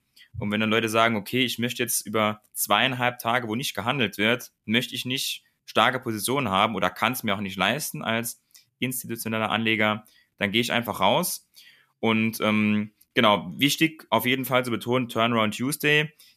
Und wenn dann Leute sagen, okay, ich möchte jetzt über zweieinhalb Tage, wo nicht gehandelt wird, möchte ich nicht starke Positionen haben oder kann es mir auch nicht leisten als institutioneller Anleger, dann gehe ich einfach raus. Und ähm, genau wichtig auf jeden Fall zu betonen Turnaround Tuesday